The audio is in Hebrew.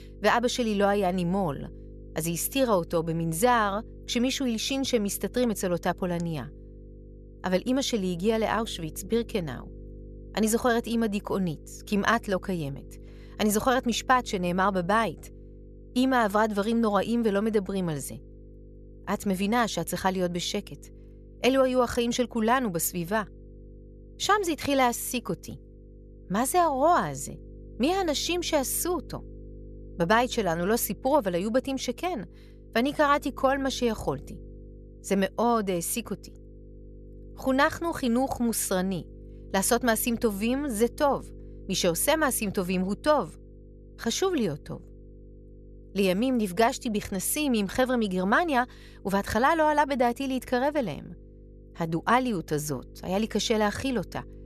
ואבא שלי לא היה נימול. אז היא הסתירה אותו במנזר, כשמישהו הלשין שהם מסתתרים אצל אותה פולניה. אבל אמא שלי הגיעה לאושוויץ, בירקנאו. אני זוכרת אמא דיכאונית, כמעט לא קיימת. אני זוכרת משפט שנאמר בבית. אמא עברה דברים נוראים ולא מדברים על זה. את מבינה שאת צריכה להיות בשקט. אלו היו החיים של כולנו בסביבה. שם זה התחיל להעסיק אותי. מה זה הרוע הזה? מי האנשים שעשו אותו? בבית שלנו לא סיפרו, אבל היו בתים שכן, ואני קראתי כל מה שיכולתי. זה מאוד העסיק אותי. חונכנו חינוך מוסרני. לעשות מעשים טובים זה טוב. מי שעושה מעשים טובים הוא טוב. חשוב להיות טוב. לימים נפגשתי בכנסים עם חבר'ה מגרמניה, ובהתחלה לא עלה בדעתי להתקרב אליהם. הדואליות הזאת, היה לי קשה להכיל אותה.